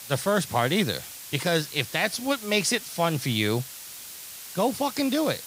the first part either. Because if that's what makes it fun for you, go fucking do it.